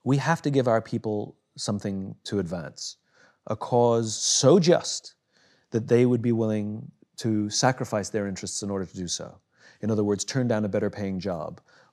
We have to give our people something to advance. A cause so just that they would be willing to sacrifice their interests in order to do so. In other words, turn down a better paying job,